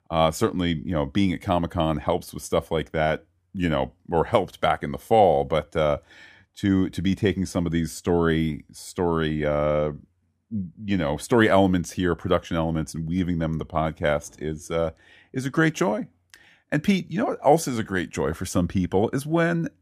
Uh, certainly, you know, being at comic-con helps with stuff like that, you know, or helped back in the fall, but uh, to, to be taking some of these story, story, uh, you know, story elements here, production elements and weaving them in the podcast is, uh, is a great joy. And Pete, you know, what else is a great joy for some people is when